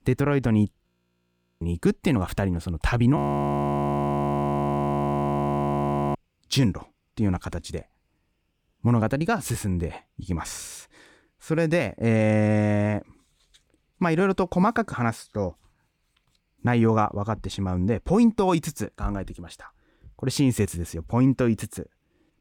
デトロイトに行ってに行くっていうのが二人のその旅の順路っていうような形で物語が進んでいきますそれでえーまあいろいろと細かく話すと内容が分かってしまうんでポイントを5つ考えてきましたこれ親切ですよポイント5つ